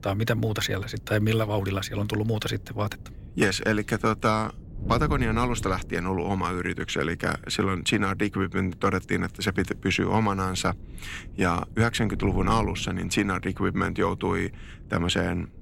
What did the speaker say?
mitä muuta siellä sitten, tai millä vauhdilla siellä on tullut muuta sitten vaatetta? Yes, eli tuota, Patagonian alusta lähtien ollut oma yritys, eli silloin China Equipment todettiin, että se pitää pysyä omanansa. Ja 90-luvun alussa niin China Equipment joutui